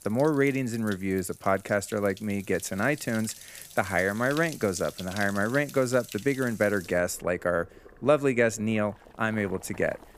The more ratings and reviews a podcaster like me gets in iTunes, the higher my rank goes up. And the higher my rank goes up, the bigger and better guests like our lovely guest Neil, I'm able to get.